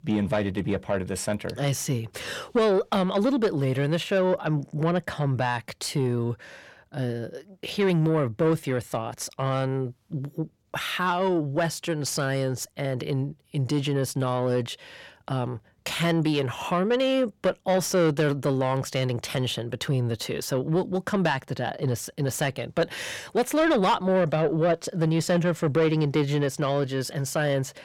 be invited to be a part of the center. I see. Well, um, a little bit later in the show, I want to come back to uh, hearing more of both your thoughts on how Western science and in, indigenous knowledge. Um, can be in harmony, but also they're the longstanding tension between the two. So we'll, we'll come back to that in a, in a second. But let's learn a lot more about what the new Center for Braiding Indigenous Knowledges and Science